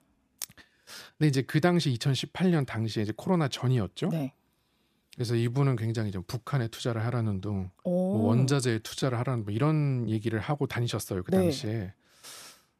오. 근데 이제 그 당시 2018년 당시에 이제 코로나 전이었죠. 네. 그래서 이분은 굉장히 좀 북한에 투자를 하라는 둥뭐 원자재에 투자를 하라는 뭐 이런 얘기를 하고 다니셨어요 그 당시에. 네.